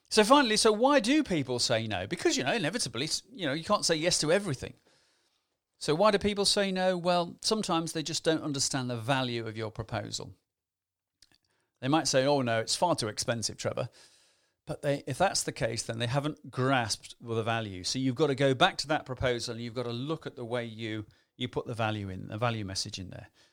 so finally, so why do people say no? because, you know, inevitably, you know, you can't say yes to everything. so why do people say no? well, sometimes they just don't understand the value of your proposal. they might say, oh, no, it's far too expensive, trevor. but they, if that's the case, then they haven't grasped well, the value. so you've got to go back to that proposal and you've got to look at the way you, you put the value in, the value message in there.